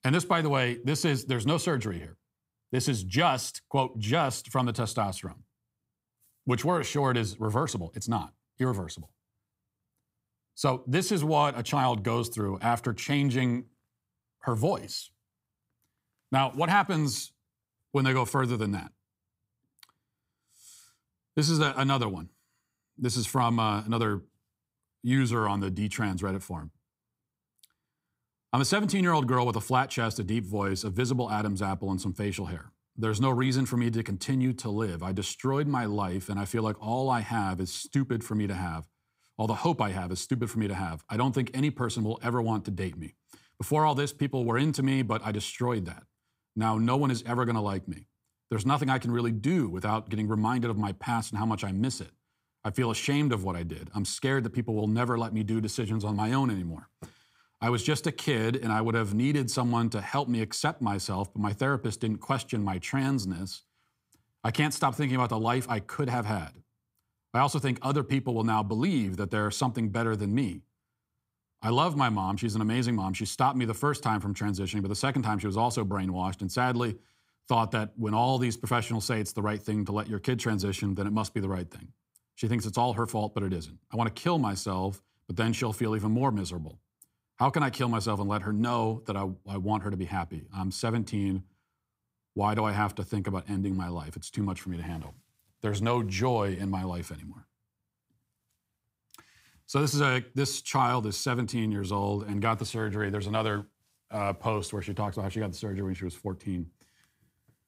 And this, by the way, this is, there's no surgery here. This is just, quote, just from the testosterone, which we're assured is reversible. It's not, irreversible. So this is what a child goes through after changing her voice. Now, what happens when they go further than that? This is another one. This is from uh, another user on the DTrans Reddit forum. I'm a 17 year old girl with a flat chest, a deep voice, a visible Adam's apple, and some facial hair. There's no reason for me to continue to live. I destroyed my life, and I feel like all I have is stupid for me to have. All the hope I have is stupid for me to have. I don't think any person will ever want to date me. Before all this, people were into me, but I destroyed that. Now no one is ever going to like me. There's nothing I can really do without getting reminded of my past and how much I miss it. I feel ashamed of what I did. I'm scared that people will never let me do decisions on my own anymore. I was just a kid and I would have needed someone to help me accept myself, but my therapist didn't question my transness. I can't stop thinking about the life I could have had. I also think other people will now believe that there is something better than me. I love my mom. She's an amazing mom. She stopped me the first time from transitioning, but the second time she was also brainwashed. And sadly, thought that when all these professionals say it's the right thing to let your kid transition then it must be the right thing she thinks it's all her fault but it isn't i want to kill myself but then she'll feel even more miserable how can i kill myself and let her know that i, I want her to be happy i'm 17 why do i have to think about ending my life it's too much for me to handle there's no joy in my life anymore so this is a this child is 17 years old and got the surgery there's another uh, post where she talks about how she got the surgery when she was 14